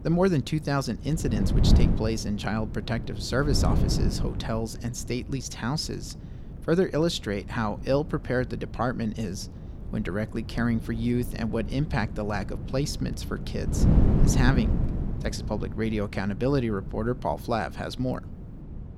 The more than 2,000 incidents which take place in child protective service offices, hotels, and state leased houses. Further illustrate how ill prepared the department is when directly caring for youth and what impact the lack of placements for kids is having. Texas Public Radio accountability reporter Paul Flav has more.